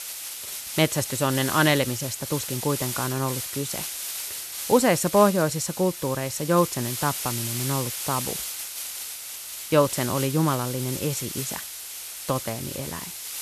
Metsästysonnen anelemisesta tuskin kuitenkaan on ollut kyse. Useissa pohjoisissa kulttuureissa joutsenen tappaminen on ollut tabu. Joutsen oli jumalallinen esi-isä toteemieläin.